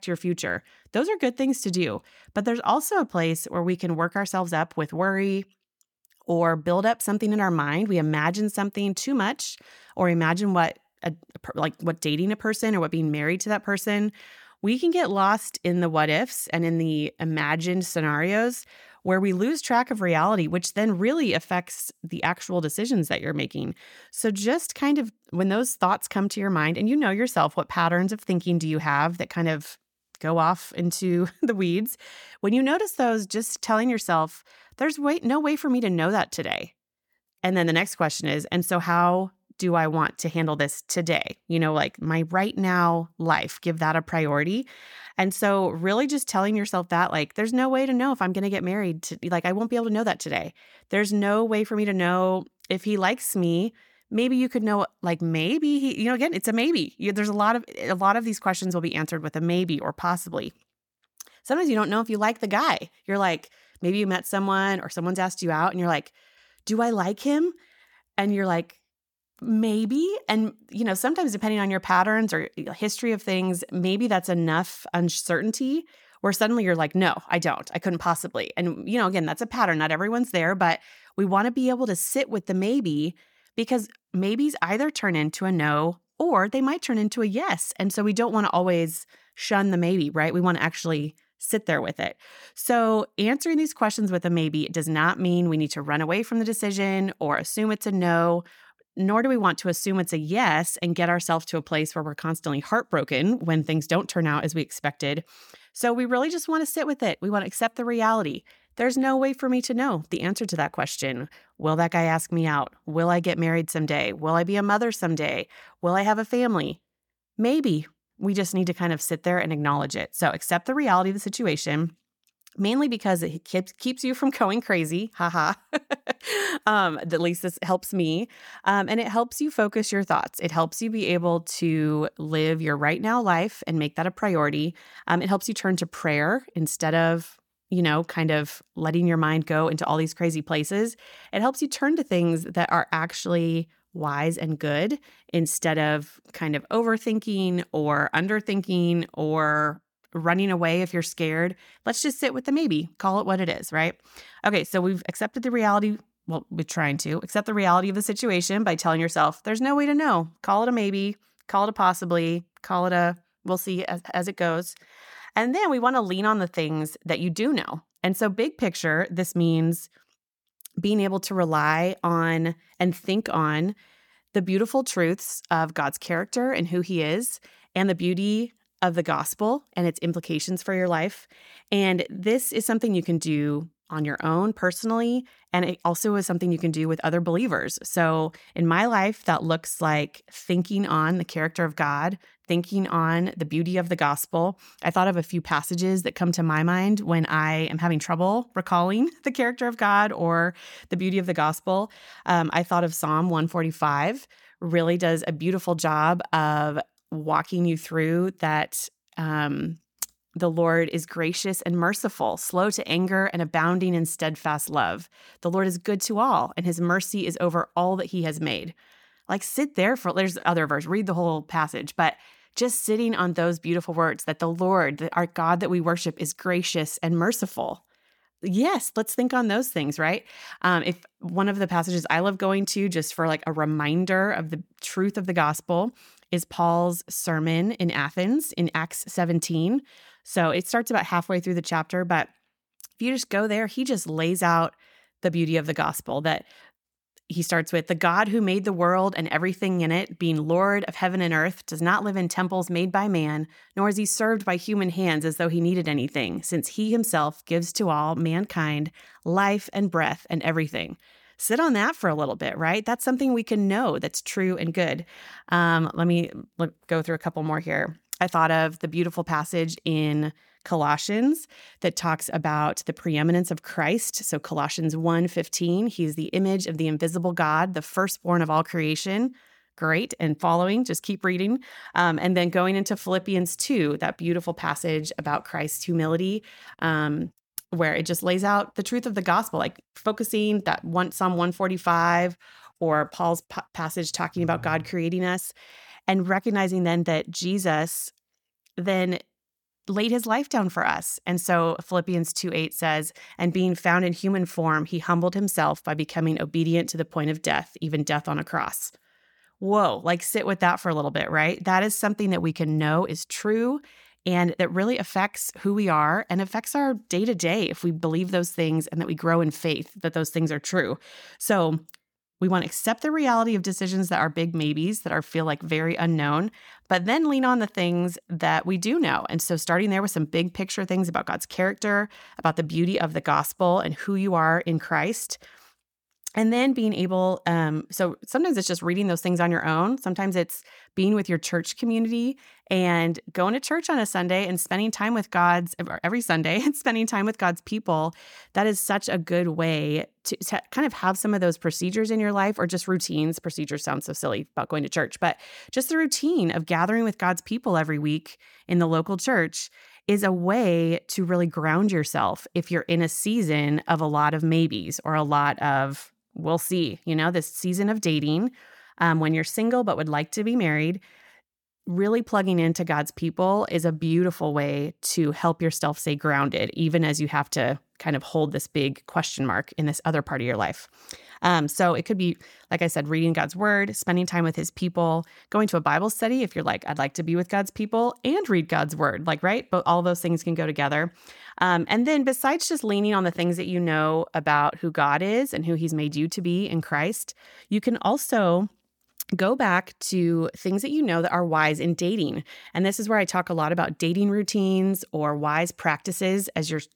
your future. Those are good things to do. But there's also a place where we can work ourselves up with worry or build up something in our mind, we imagine something too much or imagine what a, like what dating a person or what being married to that person. We can get lost in the what ifs and in the imagined scenarios where we lose track of reality which then really affects the actual decisions that you're making so just kind of when those thoughts come to your mind and you know yourself what patterns of thinking do you have that kind of go off into the weeds when you notice those just telling yourself there's way no way for me to know that today and then the next question is and so how do I want to handle this today. You know like my right now life give that a priority. And so really just telling yourself that like there's no way to know if I'm going to get married to like I won't be able to know that today. There's no way for me to know if he likes me. Maybe you could know like maybe he you know again it's a maybe. You, there's a lot of a lot of these questions will be answered with a maybe or possibly. Sometimes you don't know if you like the guy. You're like maybe you met someone or someone's asked you out and you're like do I like him? And you're like Maybe and you know, sometimes depending on your patterns or history of things, maybe that's enough uncertainty where suddenly you're like, no, I don't. I couldn't possibly. And, you know, again, that's a pattern. Not everyone's there, but we want to be able to sit with the maybe because maybes either turn into a no or they might turn into a yes. And so we don't want to always shun the maybe, right? We want to actually sit there with it. So answering these questions with a maybe does not mean we need to run away from the decision or assume it's a no. Nor do we want to assume it's a yes and get ourselves to a place where we're constantly heartbroken when things don't turn out as we expected. So we really just want to sit with it. We want to accept the reality. There's no way for me to know the answer to that question. Will that guy ask me out? Will I get married someday? Will I be a mother someday? Will I have a family? Maybe. We just need to kind of sit there and acknowledge it. So accept the reality of the situation. Mainly because it keeps keeps you from going crazy, haha. um, at least this helps me, um, and it helps you focus your thoughts. It helps you be able to live your right now life and make that a priority. Um, it helps you turn to prayer instead of you know kind of letting your mind go into all these crazy places. It helps you turn to things that are actually wise and good instead of kind of overthinking or underthinking or. Running away if you're scared. Let's just sit with the maybe, call it what it is, right? Okay, so we've accepted the reality. Well, we're trying to accept the reality of the situation by telling yourself there's no way to know. Call it a maybe, call it a possibly, call it a we'll see as, as it goes. And then we want to lean on the things that you do know. And so, big picture, this means being able to rely on and think on the beautiful truths of God's character and who He is and the beauty. Of the gospel and its implications for your life. And this is something you can do on your own personally, and it also is something you can do with other believers. So in my life, that looks like thinking on the character of God, thinking on the beauty of the gospel. I thought of a few passages that come to my mind when I am having trouble recalling the character of God or the beauty of the gospel. Um, I thought of Psalm 145, really does a beautiful job of walking you through that um, the Lord is gracious and merciful, slow to anger and abounding in steadfast love. The Lord is good to all and his mercy is over all that he has made. Like sit there for there's the other verse, read the whole passage, but just sitting on those beautiful words that the Lord, that our God that we worship is gracious and merciful. Yes, let's think on those things, right? Um, if one of the passages I love going to just for like a reminder of the truth of the gospel. Is Paul's sermon in Athens in Acts 17. So it starts about halfway through the chapter, but if you just go there, he just lays out the beauty of the gospel that he starts with The God who made the world and everything in it, being Lord of heaven and earth, does not live in temples made by man, nor is he served by human hands as though he needed anything, since he himself gives to all mankind life and breath and everything sit on that for a little bit right that's something we can know that's true and good um, let me let go through a couple more here i thought of the beautiful passage in colossians that talks about the preeminence of christ so colossians 1.15 he's the image of the invisible god the firstborn of all creation great and following just keep reading um, and then going into philippians 2 that beautiful passage about christ's humility um, where it just lays out the truth of the gospel like focusing that one psalm 145 or paul's p- passage talking about god creating us and recognizing then that jesus then laid his life down for us and so philippians 2 8 says and being found in human form he humbled himself by becoming obedient to the point of death even death on a cross whoa like sit with that for a little bit right that is something that we can know is true and that really affects who we are and affects our day to day if we believe those things and that we grow in faith that those things are true. So we want to accept the reality of decisions that are big maybes that are feel like very unknown but then lean on the things that we do know. And so starting there with some big picture things about God's character, about the beauty of the gospel and who you are in Christ and then being able um, so sometimes it's just reading those things on your own sometimes it's being with your church community and going to church on a sunday and spending time with god's every sunday and spending time with god's people that is such a good way to, to kind of have some of those procedures in your life or just routines procedures sound so silly about going to church but just the routine of gathering with god's people every week in the local church is a way to really ground yourself if you're in a season of a lot of maybe's or a lot of We'll see, you know, this season of dating um, when you're single but would like to be married. Really plugging into God's people is a beautiful way to help yourself stay grounded, even as you have to kind of hold this big question mark in this other part of your life. Um, so it could be, like I said, reading God's word, spending time with his people, going to a Bible study if you're like, I'd like to be with God's people and read God's word, like, right? But all those things can go together. Um, and then besides just leaning on the things that you know about who God is and who he's made you to be in Christ, you can also. Go back to things that you know that are wise in dating. And this is where I talk a lot about dating routines or wise practices as you're